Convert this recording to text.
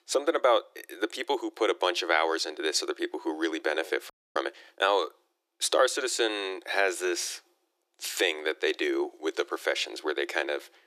something about the people who put a bunch of hours into this are the people who really benefit mm-hmm. from it. Now, Star Citizen has this. Thing that they do with the professions where they kind of